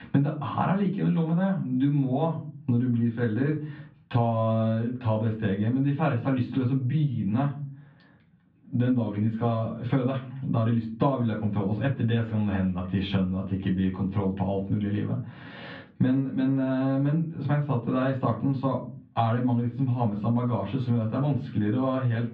Men det er allikevel noe med det. Du må, når du blir forelder, ta, ta det steget. Men de færreste har lyst til å begynne den dagen de skal føde. Da har de lyst, da vil de ha kontroll. Og så kan det hende at de skjønner at det ikke blir kontroll på alt mulig i livet. men, men, eh, men som jeg sa til deg i starten så er det mange som har med seg en bagasje som gjør at det er vanskeligere å